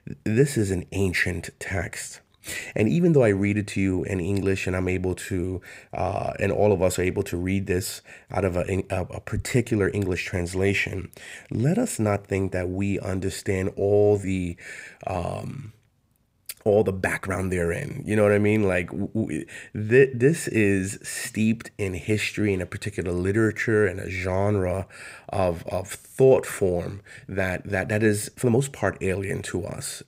this is an ancient text and even though i read it to you in english and i'm able to uh and all of us are able to read this out of a a particular english translation let us not think that we understand all the um all the background therein you know what i mean like we, th- this is steeped in history in a particular literature and a genre of, of thought form that, that, that is, for the most part, alien to us.